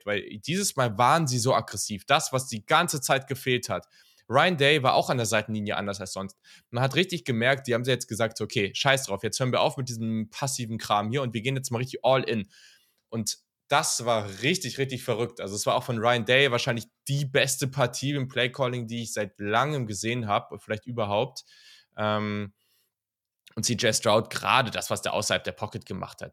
weil dieses Mal waren sie so aggressiv, das, was die ganze Zeit gefehlt hat. Ryan Day war auch an der Seitenlinie anders als sonst. Man hat richtig gemerkt, die haben sie jetzt gesagt, okay, scheiß drauf, jetzt hören wir auf mit diesem passiven Kram hier und wir gehen jetzt mal richtig all in. Und das war richtig, richtig verrückt. Also, es war auch von Ryan Day wahrscheinlich die beste Partie im Play Calling, die ich seit langem gesehen habe, vielleicht überhaupt. Und CJ Stroud, gerade das, was der außerhalb der Pocket gemacht